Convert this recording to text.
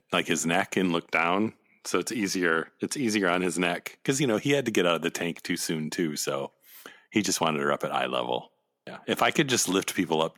like his neck and look down so it's easier. It's easier on his neck cuz you know, he had to get out of the tank too soon too, so he just wanted her up at eye level. Yeah, if I could just lift people up